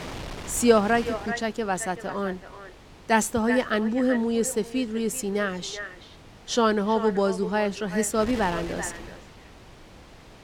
سیاهرگ کوچک وسط آن دسته های انبوه موی سفید روی سینهاش شانهها و بازوهایش را حسابی برانداز کرد